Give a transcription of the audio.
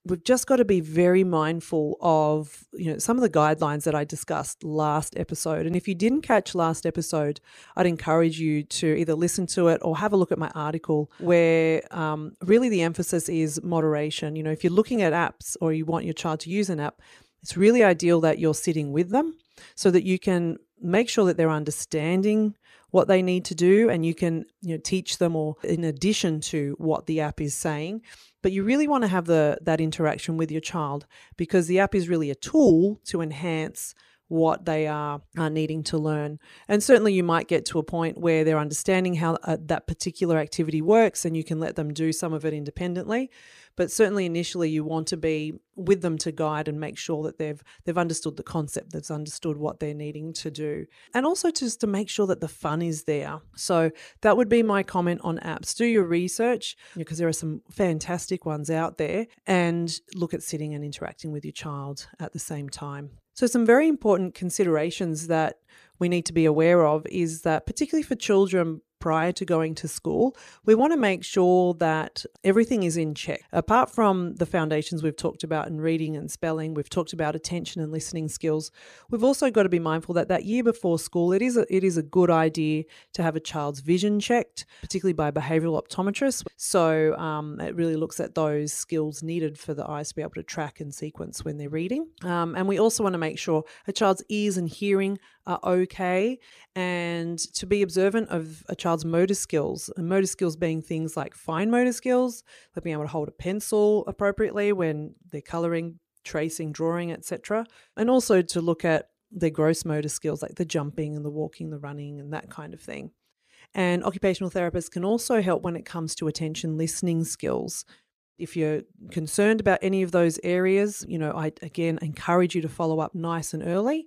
we've just got to be very mindful of you know some of the guidelines that I discussed last episode. And if you didn't catch last episode, I'd encourage you to either listen to it or have a look at my article, where um, really the emphasis is moderation. You know, if you're looking at apps or you want your child to. Use an app. It's really ideal that you're sitting with them, so that you can make sure that they're understanding what they need to do, and you can, you know, teach them. Or in addition to what the app is saying, but you really want to have the that interaction with your child because the app is really a tool to enhance what they are, are needing to learn and certainly you might get to a point where they're understanding how that particular activity works and you can let them do some of it independently but certainly initially you want to be with them to guide and make sure that they've, they've understood the concept they've understood what they're needing to do and also just to make sure that the fun is there so that would be my comment on apps do your research because there are some fantastic ones out there and look at sitting and interacting with your child at the same time so, some very important considerations that we need to be aware of is that, particularly for children, Prior to going to school, we want to make sure that everything is in check. Apart from the foundations we've talked about in reading and spelling, we've talked about attention and listening skills. We've also got to be mindful that that year before school, it is a, it is a good idea to have a child's vision checked, particularly by behavioural optometrist. So um, it really looks at those skills needed for the eyes to be able to track and sequence when they're reading. Um, and we also want to make sure a child's ears and hearing are okay and to be observant of a child's motor skills and motor skills being things like fine motor skills like being able to hold a pencil appropriately when they're coloring tracing drawing etc and also to look at their gross motor skills like the jumping and the walking the running and that kind of thing and occupational therapists can also help when it comes to attention listening skills if you're concerned about any of those areas you know i again encourage you to follow up nice and early